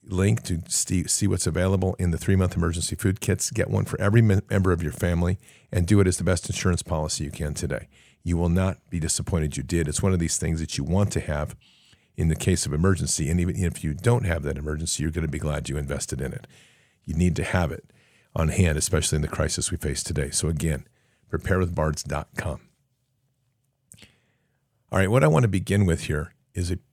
link to see what's available in the three month emergency food kits. Get one for every member of your family and do it as the best insurance policy you can today. You will not be disappointed you did. It's one of these things that you want to have in the case of emergency. And even if you don't have that emergency, you're going to be glad you invested in it. You need to have it on hand, especially in the crisis we face today. So, again, preparewithbards.com. All right, what I want to begin with here is a